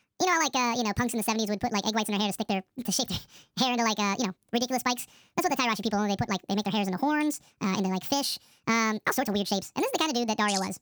you know, I like, uh, you know, punks in the 70s would put, like, egg whites in their hair to stick their to shape their hair into like uh, you know, ridiculous spikes. That's what the Tairashi people only, they put like they make their hairs into horns, uh, into like fish, um, all sorts of weird shapes. And this is the kind of dude that Dario was.